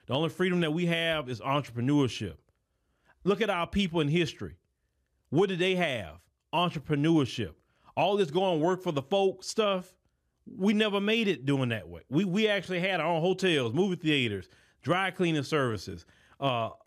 The only freedom that we have is entrepreneurship. Look at our people in history. What did they have? Entrepreneurship, all this going work for the folk stuff. We never made it doing that way. We we actually had our own hotels, movie theaters, dry cleaning services, uh,